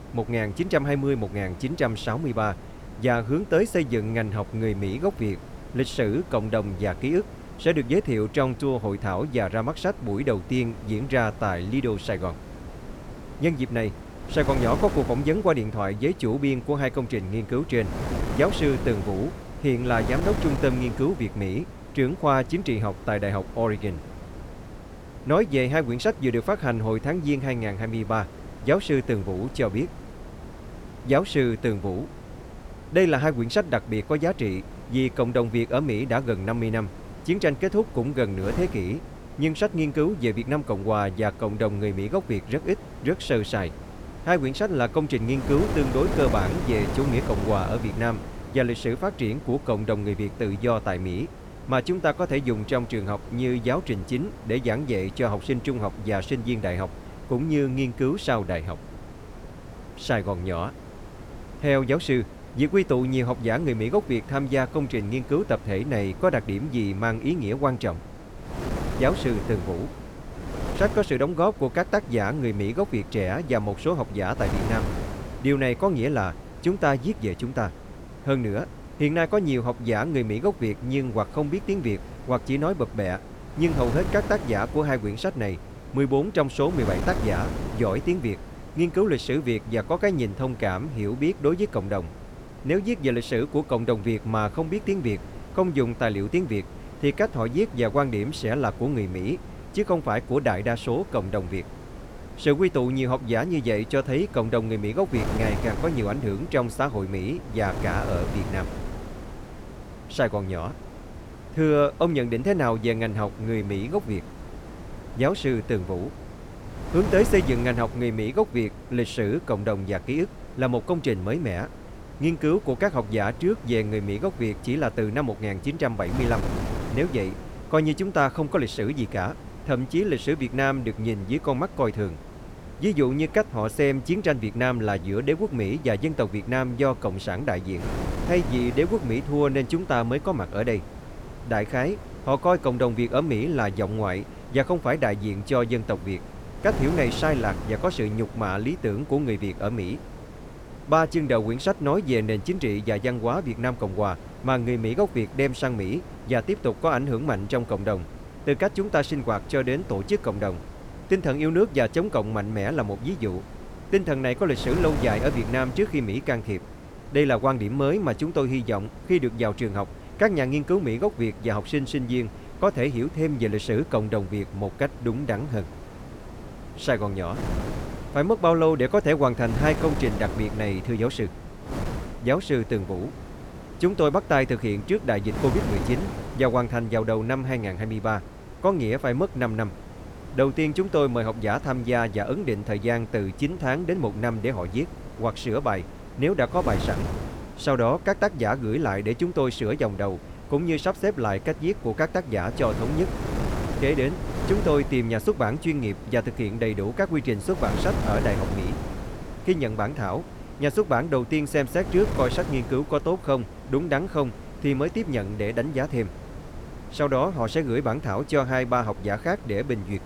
1920-1963 và hướng tới xây dựng ngành học người Mỹ gốc Việt, lịch sử, cộng đồng và ký ức sẽ được giới thiệu trong tour hội thảo và ra mắt sách buổi đầu tiên diễn ra tại Lido Sài Gòn. Nhân dịp này, Sài Gòn nhỏ có cuộc phỏng vấn qua điện thoại với chủ biên của hai công trình nghiên cứu trên, giáo sư Tường Vũ, hiện là giám đốc trung tâm nghiên cứu Việt Mỹ, trưởng khoa chính trị học tại Đại học Oregon. Nói về hai quyển sách vừa được phát hành hồi tháng Giêng 2023, giáo sư Tường Vũ cho biết. Giáo sư Tường Vũ Đây là hai quyển sách đặc biệt có giá trị vì cộng đồng Việt ở Mỹ đã gần 50 năm, Chiến tranh kết thúc cũng gần nửa thế kỷ, nhưng sách nghiên cứu về Việt Nam Cộng hòa và cộng đồng người Mỹ gốc Việt rất ít, rất sơ sài. Hai quyển sách là công trình nghiên cứu tương đối cơ bản về chủ nghĩa cộng hòa ở Việt Nam và lịch sử phát triển của cộng đồng người Việt tự do tại Mỹ mà chúng ta có thể dùng trong trường học như giáo trình chính để giảng dạy cho học sinh trung học và sinh viên đại học cũng như nghiên cứu sau đại học. Sài Gòn nhỏ. Theo giáo sư Việc quy tụ nhiều học giả người Mỹ gốc Việt tham gia công trình nghiên cứu tập thể này có đặc điểm gì mang ý nghĩa quan trọng? Giáo sư Tường Vũ Sách có sự đóng góp của các tác giả người Mỹ gốc Việt trẻ và một số học giả tại Việt Nam. Điều này có nghĩa là chúng ta giết về chúng ta. Hơn nữa, hiện nay có nhiều học giả người Mỹ gốc Việt nhưng hoặc không biết tiếng Việt hoặc chỉ nói bập bẹ, nhưng hầu hết các tác giả của hai quyển sách này, 14 trong số 17 tác giả, giỏi tiếng Việt, nghiên cứu lịch sử Việt và có cái nhìn thông cảm, hiểu biết đối với cộng đồng. Nếu viết về lịch sử của cộng đồng Việt mà không biết tiếng Việt, không dùng tài liệu tiếng Việt, thì cách họ viết và quan điểm sẽ là của người Mỹ, chứ không phải của đại đa số cộng đồng Việt. Sự quy tụ nhiều học giả như vậy cho thấy cộng đồng người Mỹ gốc Việt ngày càng có nhiều ảnh hưởng trong xã hội Mỹ và cả ở Việt Nam. Sài Gòn nhỏ Thưa, ông nhận định thế nào về ngành học người Mỹ gốc Việt? Giáo sư Tường Vũ Hướng tới xây dựng ngành học người Mỹ gốc Việt, lịch sử, cộng đồng và ký ức là một công trình mới mẻ, Nghiên cứu của các học giả trước về người Mỹ gốc Việt chỉ là từ năm 1975. Nếu vậy, coi như chúng ta không có lịch sử gì cả, thậm chí lịch sử Việt Nam được nhìn dưới con mắt coi thường. Ví dụ như cách họ xem chiến tranh Việt Nam là giữa đế quốc Mỹ và dân tộc Việt Nam do cộng sản đại diện, hay vì đế quốc Mỹ thua nên chúng ta mới có mặt ở đây. Đại khái, họ coi cộng đồng Việt ở Mỹ là giọng ngoại và không phải đại diện cho dân tộc Việt. Cách hiểu này sai lạc và có sự nhục mạ lý tưởng của người Việt ở Mỹ. Ba chương đầu quyển sách nói về nền chính trị và văn hóa Việt Nam Cộng hòa mà người Mỹ gốc Việt đem sang Mỹ và tiếp tục có ảnh hưởng mạnh trong cộng đồng, từ cách chúng ta sinh hoạt cho đến tổ chức cộng đồng. Tinh thần yêu nước và chống cộng mạnh mẽ là một ví dụ. Tinh thần này có lịch sử lâu dài ở Việt Nam trước khi Mỹ can thiệp. Đây là quan điểm mới mà chúng tôi hy vọng khi được vào trường học, các nhà nghiên cứu Mỹ gốc Việt và học sinh sinh viên có thể hiểu thêm về lịch sử cộng đồng Việt một cách đúng đắn hơn. Sài Gòn nhỏ phải mất bao lâu để có thể hoàn thành hai công trình đặc biệt này thưa giáo sư? Giáo sư Tường Vũ, chúng tôi bắt tay thực hiện trước đại dịch Covid-19 và hoàn thành vào đầu năm 2023, có nghĩa phải mất 5 năm. Đầu tiên chúng tôi mời học giả tham gia và ấn định thời gian từ 9 tháng đến 1 năm để họ viết hoặc sửa bài nếu đã có bài sẵn. Sau đó các tác giả gửi lại để chúng tôi sửa dòng đầu cũng như sắp xếp lại cách viết của các tác giả cho thống nhất. Kế đến Chúng tôi tìm nhà xuất bản chuyên nghiệp và thực hiện đầy đủ các quy trình xuất bản sách ở Đại học Mỹ. Khi nhận bản thảo, nhà xuất bản đầu tiên xem xét trước coi sách nghiên cứu có tốt không, đúng đắn không thì mới tiếp nhận để đánh giá thêm. Sau đó họ sẽ gửi bản thảo cho hai ba học giả khác để bình duyệt